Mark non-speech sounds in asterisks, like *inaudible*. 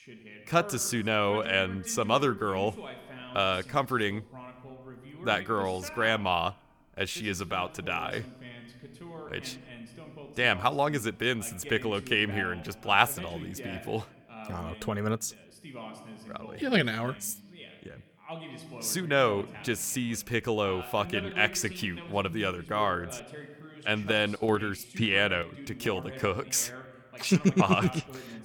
cut to suno and some other girl uh, comforting that girl's grandma, as she is about to die. Which, damn, how long has it been since Piccolo came here and just blasted all these people? I don't know, 20 minutes? Probably. Yeah, like an hour. Yeah. Suno just sees Piccolo fucking execute one of the other guards and then orders Piano to kill the cooks. *laughs* Fuck.